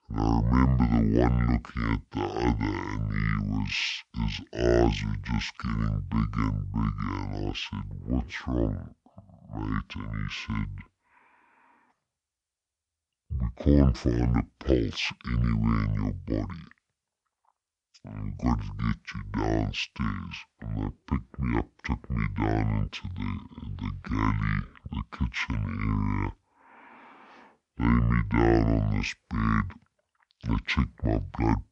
And I remember the one looking at the other, and he was his eyes were just getting bigger and bigger. And I said, What's wrong, mate? And he said, we can't find a pulse anywhere in your body. we've got to get you downstairs. And they picked me up, took me down into the the galley, the kitchen area, laid me down on this bed. They checked my blood